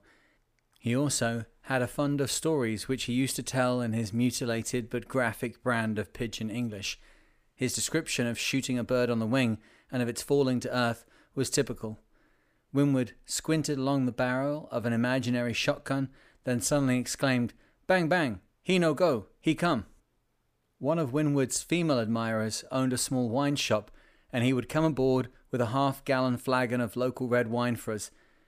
He also had a fund of stories which he used to tell in his mutilated but graphic brand of pigeon English. His description of shooting a bird on the wing and of its falling to earth was typical. Winwood squinted along the barrel of an imaginary shotgun, then suddenly exclaimed, Bang, bang! He no go, he come! One of Winwood's female admirers owned a small wine shop, and he would come aboard with a half gallon flagon of local red wine for us.